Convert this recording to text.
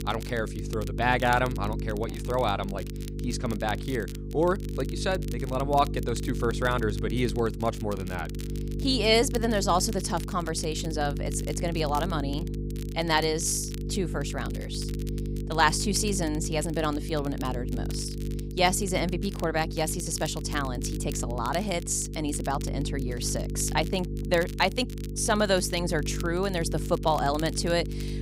I don't care if you throw the bag at him. I don't care what you throw at him. Like he's coming back here. Or like you said, they can let him walk, get those two first rounders, but he is worth much more than that he is but then there's also the tough conversations of it's it's going to be a lot of money and that is two first rounders the last two seasons he hasn't been on the field when it mattered most yes he's an mvp quarterback yes he's a special talent he takes a lot of hits and he's about to enter year 6 i think there i think some of those things are true, and there's the football element to it.